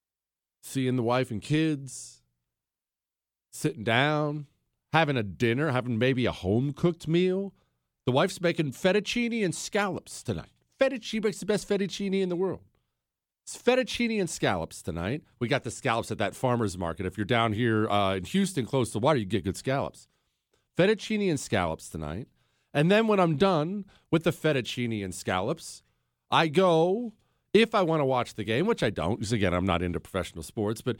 Seeing the wife and kids, sitting down, having a dinner, having maybe a home cooked meal. The wife's making fettuccine and scallops tonight. Fettuccine makes the best fettuccine in the world. It's fettuccine and scallops tonight. We got the scallops at that farmer's market. If you're down here uh, in Houston close to water, you get good scallops. Fettuccine and scallops tonight. And then when I'm done with the fettuccine and scallops, I go. If I want to watch the game, which I don't, because again, I'm not into professional sports, but